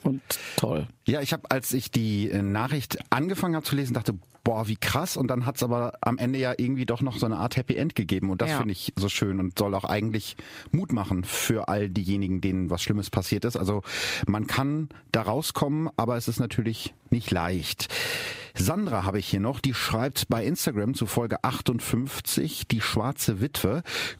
und toll. Ja, ich habe, als ich die Nachricht angefangen habe zu lesen, dachte, boah, wie krass. Und dann hat es aber am Ende ja irgendwie doch noch so eine Art Happy End gegeben. Und das ja. finde ich so schön und soll auch eigentlich. Mut machen für all diejenigen, denen was Schlimmes passiert ist. Also man kann da rauskommen, aber es ist natürlich nicht leicht. Sandra habe ich hier noch. Die schreibt bei Instagram zu Folge 58. Die schwarze Witwe.